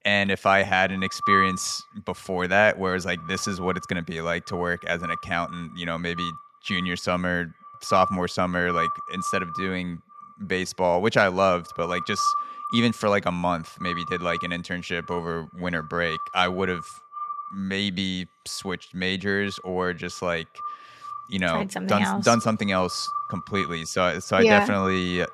and if i had an experience before that whereas like this is what it's going to be like to work as an accountant you know maybe junior summer sophomore summer like instead of doing baseball which i loved but like just even for like a month maybe did like an internship over winter break i would have maybe switched majors or just like you know something done, done something else completely so so i yeah. definitely